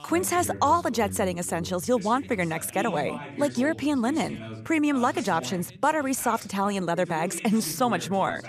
Quince has all the jet-setting essentials you'll want for your next getaway, like European linen, premium luggage options, buttery soft Italian leather bags, and so much more.